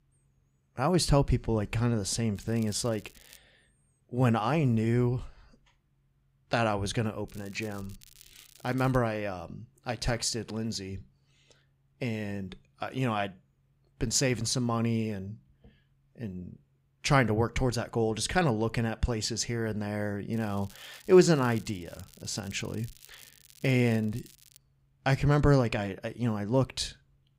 i always tell people like kind of the same thing it's like when i knew that i was going to open a gym I remember I um, I texted Lindsay, and uh, you know I'd been saving some money and and trying to work towards that goal, just kind of looking at places here and there. You know, it was an idea essentially. And I can remember, like I, I you know I looked